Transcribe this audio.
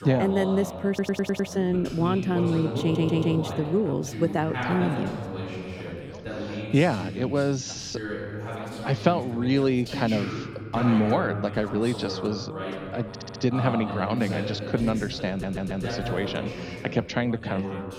yeah, and then this person wantonly changed the rules without telling you, yeah. it was I felt really kind of unmoored. Like I really just was I didn't have any grounding. I just couldn't understand the situation. I kept trying to kind of